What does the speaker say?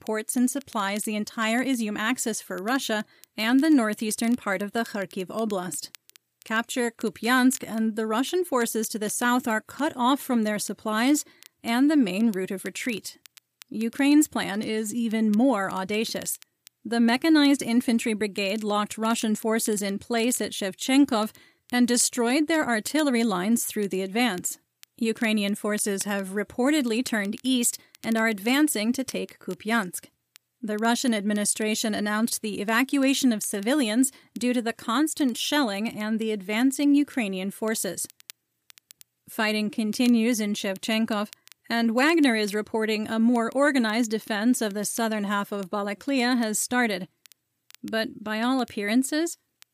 and supplies the entire Izum Axis for Russia and the northeastern part of the Kharkiv Oblast. Capture Kupiansk and the Russian forces to the south are cut off from their supplies and the main route of retreat. Ukraine's plan is even more audacious. The mechanized infantry brigade locked Russian forces in place at Shevchenkov and destroyed their artillery lines through the advance. Ukrainian forces have reportedly turned east and are advancing to take Kupiansk. The Russian administration announced the evacuation of civilians due to the constant shelling and the advancing Ukrainian forces. Fighting continues in Shevchenkov, and Wagner is reporting a more organized defense of the southern half of Balaklia has started. But by all appearances,